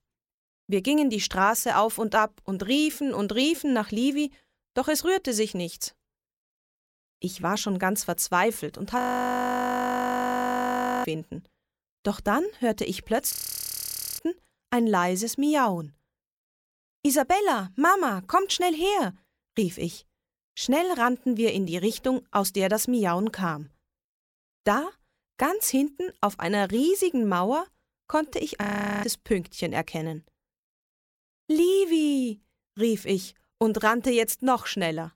Wir gingen die Straße auf und ab und riefen und riefen nach Livi, doch es rührte sich nichts. Ich war schon ganz verzweifelt und hatte wiederzufinden. Doch dann hörte ich plötzlich hinten, ein leises miauen isabella mama kommt schnell her rief ich schnell rannten wir in die richtung aus der das miauen kam da ganz hinten auf einer riesigen mauer konnte ich ein weißes pünktchen erkennen livi rief ich und rannte jetzt noch schneller